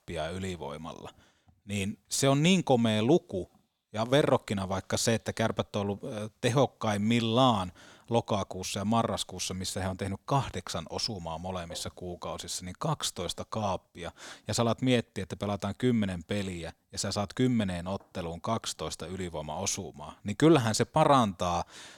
ylivoimalla, niin se on niin komea luku, ja verrokkina vaikka se, että kärpät on ollut tehokkaimmillaan lokakuussa ja marraskuussa, missä he on tehnyt kahdeksan osumaa molemmissa kuukausissa, niin 12 kaappia. Ja sä alat miettiä, että pelataan kymmenen peliä ja sä saat kymmeneen otteluun 12 osumaa, Niin kyllähän se parantaa